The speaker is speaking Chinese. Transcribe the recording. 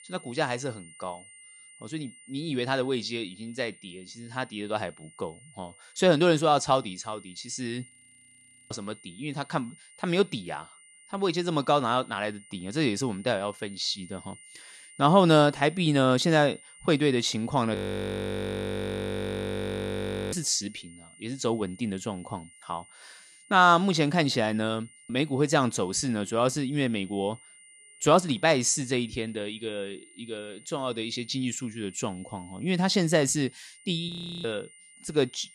所以它股价还是很高。哦，所以你你以为它的位阶已经在跌，其实它跌的都还不够哦。所以很多人说要抄底，抄底，其实到什么底，因为它看它没有底啊，它位阶这么高拿，哪哪来的底啊？这也是我们待会要分析的哈、哦。然后呢，台币呢，现在汇兑的情况呢得是持平啊，也是走稳定的状况。好，那目前看起来呢，美股会这样走势呢，主要是因为美国。主要是礼拜四这一天的一个一个重要的一些经济数据的状况哈，因为它现在是第一这个